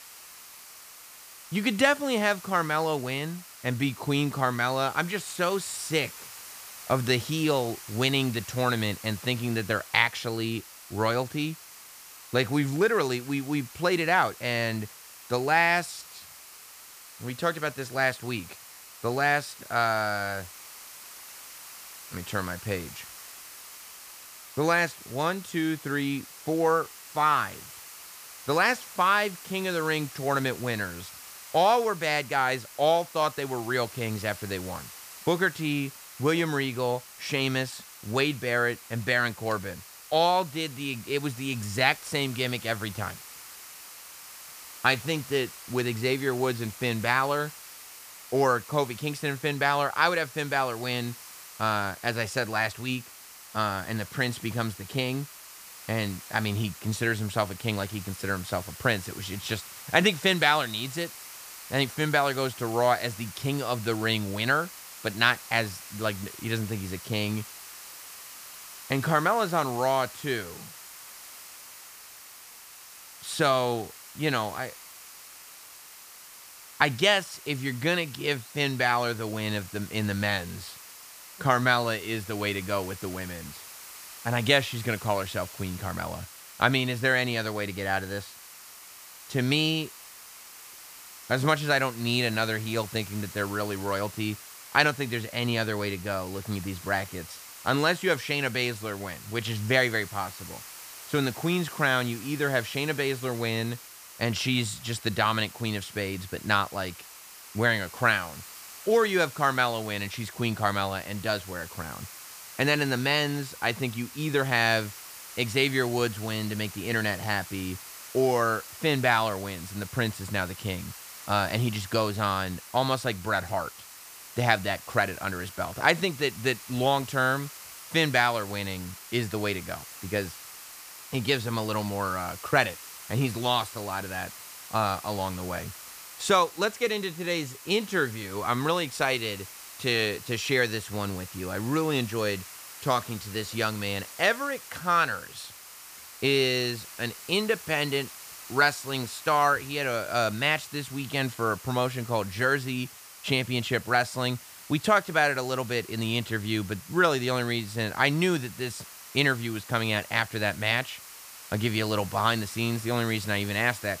you could definitely have Carmella win and be Queen Carmella. I'm just so sick of the heel winning the tournament and thinking that they're actually royalty. Like we've literally we we played it out and the last we talked about this last week the last uh, let me turn my page the last one two three four five the last five king of the ring tournament winners all were bad guys all thought they were real kings after they won booker t william regal shamus wade barrett and baron corbin all did the it was the exact same gimmick every time I think that with Xavier Woods and Finn Balor or Kofi Kingston and Finn Balor, I would have Finn Balor win, uh, as I said last week, uh, and the prince becomes the king. And I mean he considers himself a king like he considers himself a prince. It was it's just I think Finn Balor needs it. I think Finn Balor goes to Raw as the King of the Ring winner, but not as like he doesn't think he's a king. And Carmella's on Raw too. So you know, I. I guess if you're gonna give Finn Balor the win of the in the men's, Carmella is the way to go with the women's, and I guess she's gonna call herself Queen Carmella. I mean, is there any other way to get out of this? To me, as much as I don't need another heel, thinking that they're really royalty, I don't think there's any other way to go. Looking at these brackets, unless you have Shayna Baszler win, which is very very possible. So in the Queen's Crown, you either have Shayna Baszler win. And she's just the dominant queen of spades, but not like wearing a crown. Or you have Carmela win, and she's Queen Carmela and does wear a crown. And then in the men's, I think you either have Xavier Woods win to make the internet happy, or Finn Balor wins, and the prince is now the king, uh, and he just goes on almost like Bret Hart to have that credit under his belt. I think that that long term, Finn Balor winning is the way to go because it gives him a little more uh, credit and he's lost a lot of that uh, along the way so let's get into today's interview i'm really excited to to share this one with you i really enjoyed talking to this young man everett connors is an independent wrestling star he had a, a match this weekend for a promotion called jersey championship wrestling we talked about it a little bit in the interview but really the only reason i knew that this interview was coming out after that match I'll give you a little behind the scenes. The only reason I even asked that